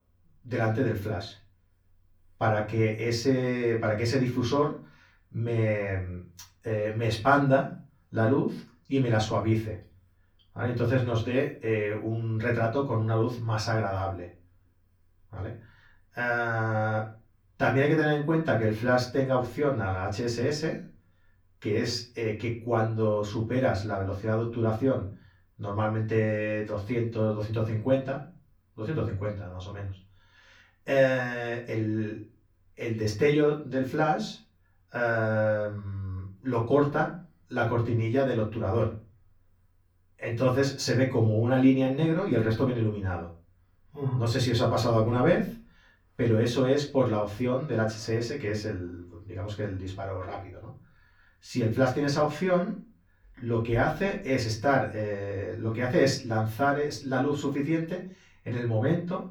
delante del flash. Para que, ese, para que ese difusor me, eh, me expanda la luz y me la suavice ¿vale? entonces nos dé eh, un retrato con una luz más agradable ¿vale? uh, también hay que tener en cuenta que el flash tenga opción a la hss que es eh, que cuando superas la velocidad de obturación normalmente 200 250 250 más o menos eh, el el destello del flash um, lo corta la cortinilla del obturador. Entonces se ve como una línea en negro y el resto bien iluminado. Uh-huh. No sé si os ha pasado alguna vez, pero eso es por la opción del HSS, que es el digamos que el disparo rápido. ¿no? Si el flash tiene esa opción, lo que hace es estar. Eh, lo que hace es lanzar la luz suficiente en el momento